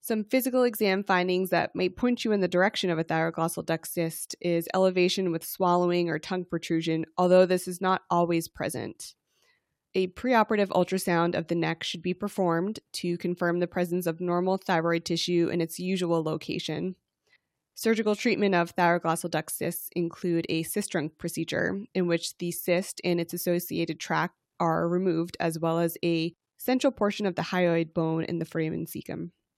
Some physical exam findings that may point you in the direction of a thyroglossal duct cyst is elevation with swallowing or tongue protrusion, although this is not always present. A preoperative ultrasound of the neck should be performed to confirm the presence of normal thyroid tissue in its usual location. Surgical treatment of thyroglossal duct cysts include a cyst trunk procedure in which the cyst and its associated tract are removed as well as a central portion of the hyoid bone in the foramen cecum